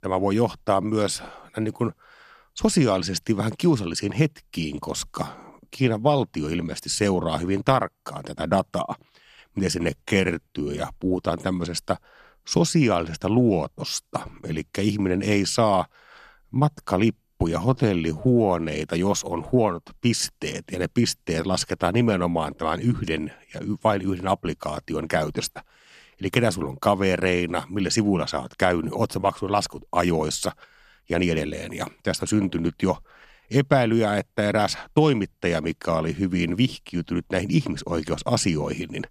tämä voi johtaa myös näin niin kuin sosiaalisesti vähän kiusallisiin hetkiin, koska Kiinan valtio ilmeisesti seuraa hyvin tarkkaan tätä dataa, miten sinne kertyy ja puhutaan tämmöisestä sosiaalisesta luotosta. Eli ihminen ei saa matkalippuja, hotellihuoneita, jos on huonot pisteet ja ne pisteet lasketaan nimenomaan tämän yhden ja vain yhden applikaation käytöstä. Eli ketä sulla on kavereina, millä sivulla sä oot käynyt, ootko laskut ajoissa ja niin edelleen. Ja tästä on syntynyt jo Epäilyä, että eräs toimittaja, mikä oli hyvin vihkiytynyt näihin ihmisoikeusasioihin, niin